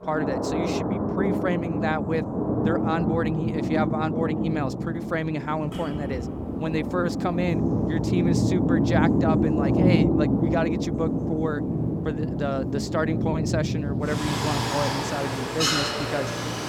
part of it. So you should be pre-framing that with they're onboarding if you have onboarding emails pre-framing how important that is when they first come in your team is super jacked up and like hey like we got to get you booked for for the, the the starting point session or whatever you want to call it inside of your business because